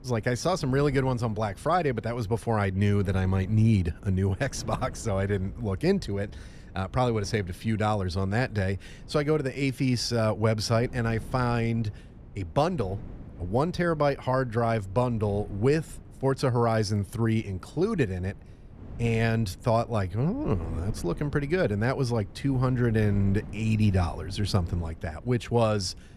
I was like, I saw some really good ones on Black Friday, but that was before I knew that I might need a new Xbox, so I didn't look into it. Uh, probably would have saved a few dollars on that day. So I go to the Atheist uh, website and I find a bundle. A one terabyte hard drive bundle with Forza Horizon three included in it and thought like, Oh, that's looking pretty good. And that was like $280 or something like that, which was,